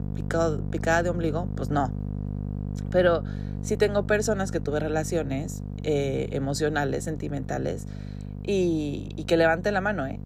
picado, picada de ombligo, pues no. Pero... Si sí tengo personas que tuve relaciones eh, emocionales, sentimentales y, y que levanten la mano,